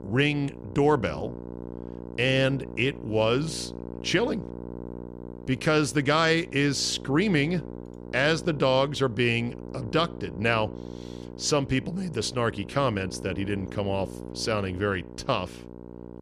ring doorbell, and it was chilling because the guy is screaming. As the dogs are being abducted. Now, some people made the snarky comments that he didn't come off sounding very tough